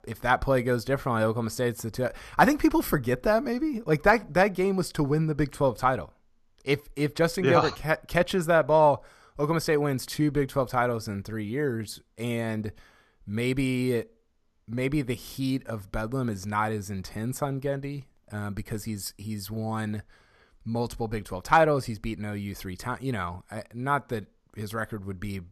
if that play goes differently, Oklahoma State's the two. I think people forget that maybe. Like that, that game was to win the Big 12 title. If if Justin Gilbert yeah. ca- catches that ball, Oklahoma State wins two Big Twelve titles in three years, and maybe maybe the heat of bedlam is not as intense on Gundy uh, because he's he's won multiple Big Twelve titles. He's beaten OU three times. Ta- you know, not that his record would be